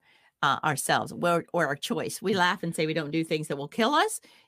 uh, ourselves or, or our choice. We laugh and say we don't do things that will kill us.